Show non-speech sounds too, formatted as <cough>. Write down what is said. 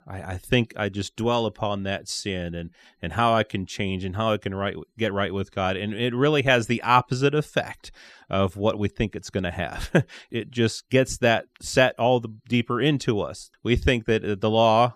I, I think i just dwell upon that sin and and how i can change and how i can right get right with god and it really has the opposite effect of what we think it's going to have <laughs> it just gets that set all the deeper into us we think that the law